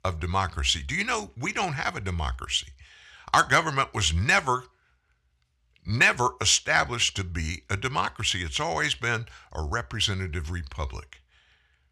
of democracy. Do you know we don't have a democracy? Our government was never. Never established to be a democracy. It's always been a representative republic.